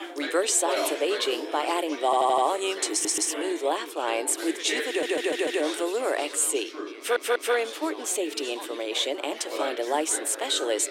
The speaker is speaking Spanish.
Reverse signs of aging by adding volume to smooth laugh lines with Juvederm Volure XC. For important safety information and to find a licensed specialist,